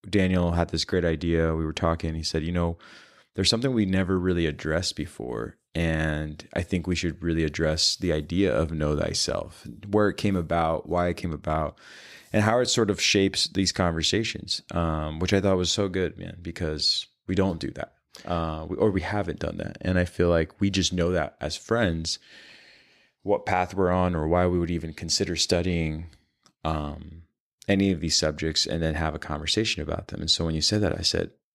Daniel had this great idea we were talking he said you know there's something we never really addressed before and I think we should really address the idea of know thyself where it came about why it came about and how it sort of shapes these conversations um which I thought was so good man because we don't do that uh we, or we haven't done that and I feel like we just know that as friends what path we're on or why we would even consider studying um any of these subjects, and then have a conversation about them, and so when you said that, I said,